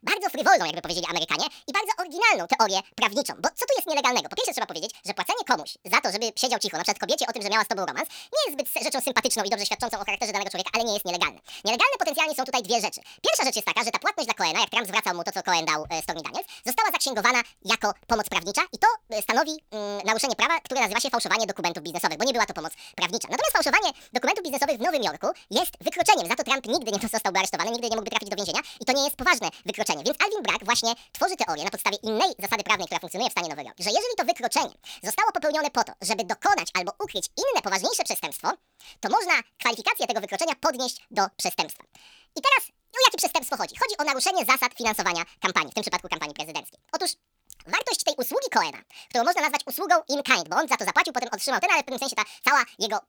bardzo frywolną, jakby powiedzieli Amerykanie, i bardzo oryginalną teorię prawniczą. Bo co tu jest nielegalnego? Po pierwsze, trzeba powiedzieć, że płacenie komuś za to, żeby siedział cicho, na przykład kobiecie o tym, że miała z tobą romans, nie jest zbyt rzeczą sympatyczną i dobrze świadczącą o charakterze danego człowieka, ale nie jest nielegalne. Nielegalne potencjalnie są tutaj dwie rzeczy. Pierwsza rzecz jest taka, że ta płatność dla koena, jak Trump zwracał mu to, co Koendał Stormy Daniels, została zaksięgowana jako pomoc prawnicza i to Stanowi naruszenie prawa, które nazywa się fałszowanie dokumentów biznesowych, bo nie była to pomoc prawnicza. Natomiast fałszowanie dokumentów biznesowych w Nowym Jorku jest wykroczeniem. Za to Trump nigdy nie zostałby aresztowany, nigdy nie mógłby trafić do więzienia i to nie jest poważne wykroczenie. Więc Alvin Bragg właśnie tworzy teorię na podstawie innej zasady prawnej, która funkcjonuje w stanie Nowy Jork, że jeżeli to wykroczenie zostało popełnione po to, żeby dokonać albo ukryć inne poważne, Przestępstwo, to można kwalifikację tego wykroczenia podnieść do przestępstwa. I teraz, o jakie przestępstwo chodzi? Chodzi o naruszenie zasad finansowania kampanii, w tym przypadku kampanii prezydenckiej. Otóż wartość tej usługi Koena, którą można nazwać usługą in kind, bo on za to zapłacił, potem otrzymał ten, ale w pewnym sensie ta cała jego